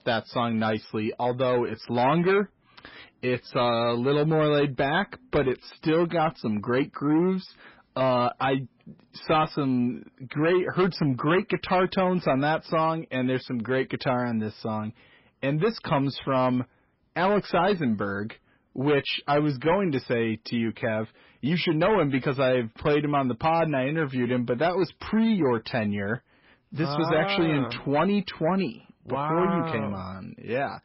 that song nicely. Although it's longer, it's a little more laid back, but it's still got some great grooves. Uh, I saw some great heard some great guitar tones on that song and there's some great guitar on this song and this comes from Alex Eisenberg which I was going to say to you Kev you should know him because I've played him on the pod and I interviewed him but that was pre your tenure this ah. was actually in 2020 before wow. you came on yeah